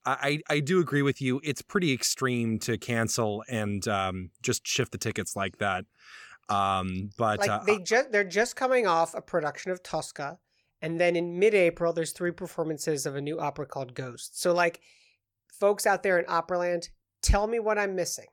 I I, I do agree with you. It's pretty extreme to cancel and um, just shift the tickets like that um but like uh, they just they're just coming off a production of tosca and then in mid-april there's three performances of a new opera called ghost so like folks out there in operaland tell me what i'm missing